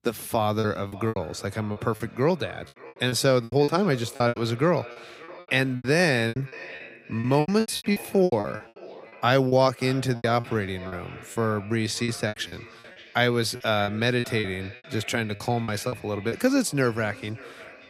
the father of girls, like I'm a perfect girl dad. And so the whole time, I just thought it was a girl. And then moments before I walk into the operating room for Bree's C-section... I was uh, meditating, just trying to calm myself a little bit because it's nerve wracking.